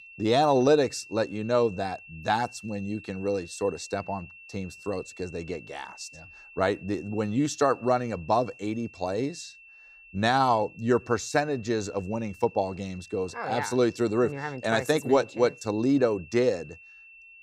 the analytics let you know that that's when you can really sort of step on teams' throats because they get gassed yeah. right the, when you start running above 80 plays now your percentages of winning football games goes oh, absolutely yeah. through the roof and i think what major. what toledo did